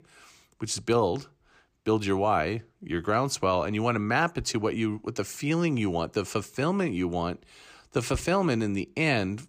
which is build, build your why, your groundswell, and you want to map it to what you, what the feeling you want, the fulfillment you want, the fulfillment in the end,